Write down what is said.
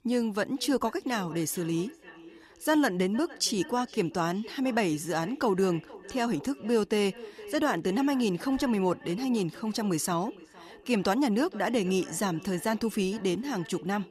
nhưng vẫn chưa có cách nào để xử lý. Gian lận đến mức chỉ qua kiểm toán 27 dự án cầu đường theo hình thức BOT giai đoạn từ năm 2011 đến 2016, kiểm toán nhà nước đã đề nghị giảm thời gian thu phí đến hàng chục năm